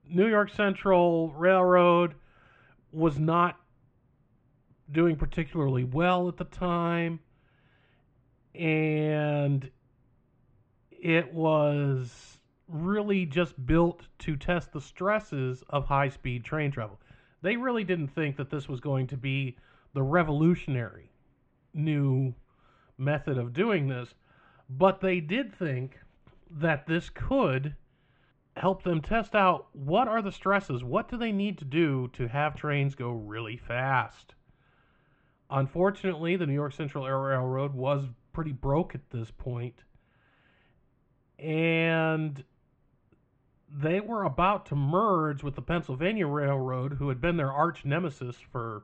New York Central Railroad was not doing particularly well at the time. And it was really just built to test the stresses of high-speed train travel. they really didn't think that this was going to be the revolutionary new method of doing this, but they did think that this could help them test out what are the stresses, what do they need to do to have trains go really fast. unfortunately, the new york central Air railroad was pretty broke at this point. And they were about to merge with the Pennsylvania Railroad, who had been their arch nemesis for